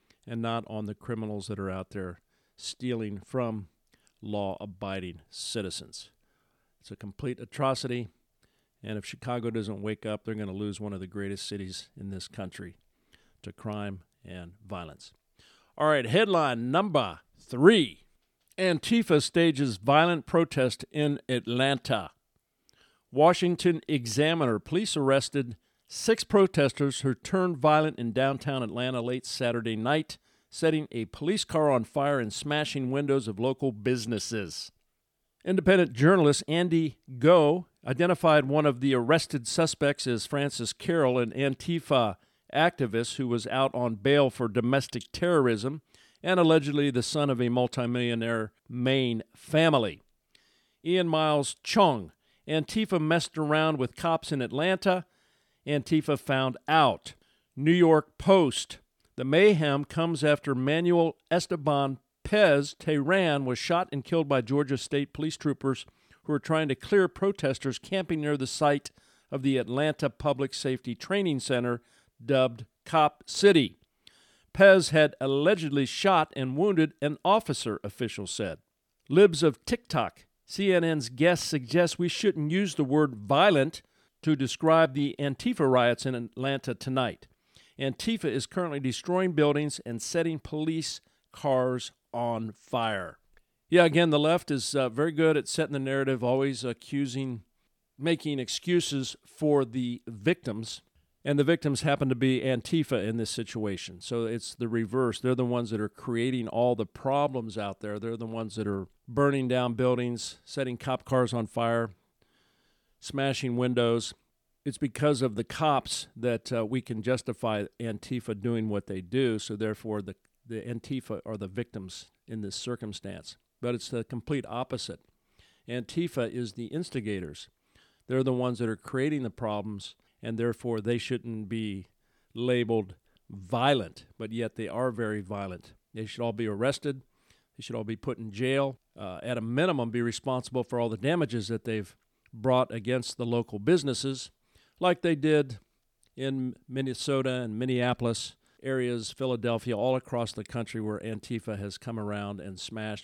and not on the criminals that are out there stealing from law abiding citizens. It's a complete atrocity. And if Chicago doesn't wake up, they're going to lose one of the greatest cities in this country to crime and violence. All right, headline number three Antifa stages violent protest in Atlanta. Washington Examiner police arrested six protesters who turned violent in downtown Atlanta late Saturday night, setting a police car on fire and smashing windows of local businesses. Independent journalist Andy Goh identified one of the arrested suspects as Francis Carroll, an Antifa activist who was out on bail for domestic terrorism and allegedly the son of a multimillionaire Maine family. Ian Miles Chung. Antifa messed around with cops in Atlanta. Antifa found out. New York Post. The mayhem comes after Manuel Esteban Pez, Tehran, was shot and killed by Georgia State Police Troopers who were trying to clear protesters camping near the site of the Atlanta Public Safety Training Center, dubbed Cop City. Pez had allegedly shot and wounded an officer, officials said. Libs of TikTok. CNN's guests suggest we shouldn't use the word violent to describe the Antifa riots in Atlanta tonight. Antifa is currently destroying buildings and setting police cars on fire. Yeah, again, the left is uh, very good at setting the narrative, always accusing, making excuses for the victims. And the victims happen to be Antifa in this situation. So it's the reverse. They're the ones that are creating all the problems out there. They're the ones that are burning down buildings, setting cop cars on fire, smashing windows. It's because of the cops that uh, we can justify Antifa doing what they do. So therefore, the, the Antifa are the victims in this circumstance. But it's the complete opposite Antifa is the instigators, they're the ones that are creating the problems. And therefore, they shouldn't be labeled violent, but yet they are very violent. They should all be arrested. They should all be put in jail. Uh, at a minimum, be responsible for all the damages that they've brought against the local businesses, like they did in Minnesota and Minneapolis, areas, Philadelphia, all across the country where Antifa has come around and